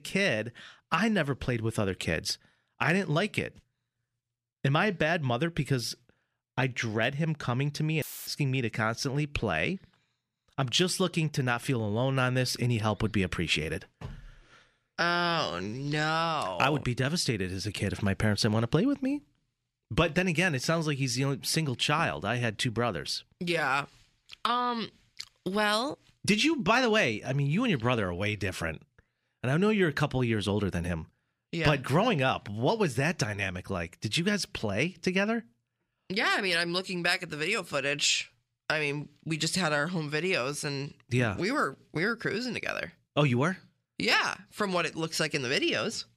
kid, I never played with other kids. I didn't like it. Am I a bad mother? Because I dread him coming to me and asking me to constantly play. I'm just looking to not feel alone on this. Any help would be appreciated. Oh, no. I would be devastated as a kid if my parents didn't want to play with me. But then again, it sounds like he's the only single child. I had two brothers. Yeah. Um, well, did you by the way, I mean you and your brother are way different. And I know you're a couple of years older than him. Yeah. But growing up, what was that dynamic like? Did you guys play together? yeah i mean i'm looking back at the video footage i mean we just had our home videos and yeah. we were we were cruising together oh you were yeah from what it looks like in the videos